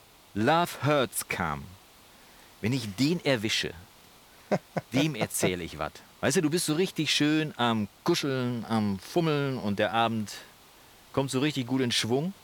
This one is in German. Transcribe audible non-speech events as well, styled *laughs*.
Love Hurts kam, wenn ich den erwische, *laughs* dem erzähle ich was. Weißt du, du bist so richtig schön am Kuscheln, am Fummeln und der Abend. Kommt so richtig gut in Schwung.